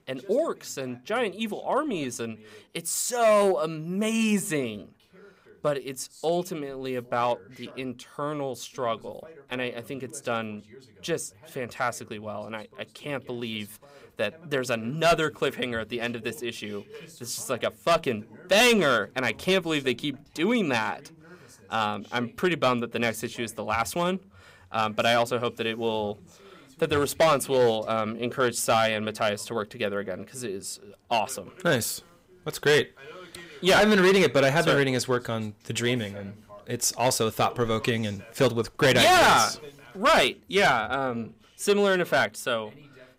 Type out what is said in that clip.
and orcs and giant evil armies and it's so amazing, but it's ultimately about the internal struggle and I, I think it's done just fantastically well and I, I can't believe that there's another cliffhanger at the end of this issue that's just like a fucking banger and i can't believe they keep doing that um, i'm pretty bummed that the next issue is the last one um, but i also hope that it will that the response will um, encourage sai and matthias to work together again because it is awesome nice that's great yeah i've been reading it but i have Sorry. been reading his work on the dreaming and it's also thought-provoking and filled with great yeah. ideas Right, yeah, um, similar in effect. So,